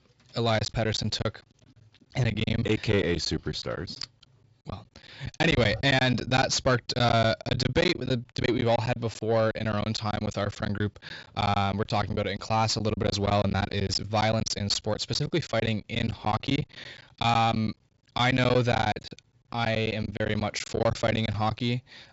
Elias Patterson took in a game. A.K.A. superstars. Anyway, and that sparked uh, a debate, a debate we've all had before in our own time with our friend group. Uh, we're talking about it in class a little bit as well, and that is violence in sports, specifically fighting in hockey. Um, I know that I am very much for fighting in hockey.